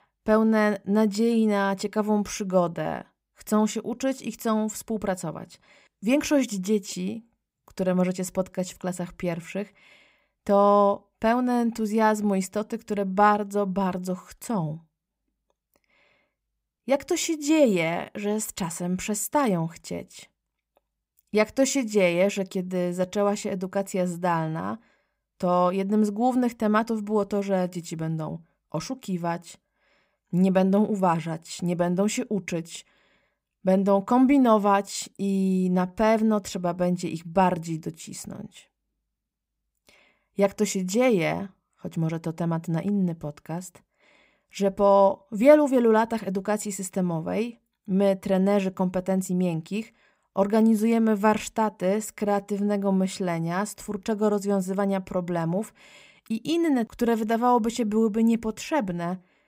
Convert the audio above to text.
pełne nadziei na ciekawą przygodę. Chcą się uczyć i chcą współpracować. Większość dzieci, które możecie spotkać w klasach pierwszych, to pełne entuzjazmu istoty, które bardzo, bardzo chcą. Jak to się dzieje, że z czasem przestają chcieć? Jak to się dzieje, że kiedy zaczęła się edukacja zdalna? To jednym z głównych tematów było to, że dzieci będą oszukiwać, nie będą uważać, nie będą się uczyć, będą kombinować i na pewno trzeba będzie ich bardziej docisnąć. Jak to się dzieje choć może to temat na inny podcast że po wielu, wielu latach edukacji systemowej, my, trenerzy kompetencji miękkich Organizujemy warsztaty z kreatywnego myślenia, z twórczego rozwiązywania problemów i inne, które wydawałoby się byłyby niepotrzebne,